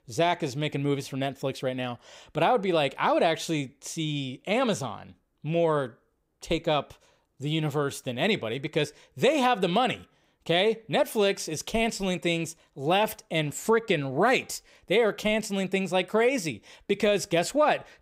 zach is making movies for netflix right now but i would be like i would actually see amazon more take up the universe than anybody because they have the money Okay, Netflix is canceling things left and freaking right. They are canceling things like crazy because guess what?